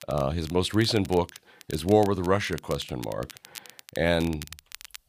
uh, his most recent book is "War with Russia?" question mark, and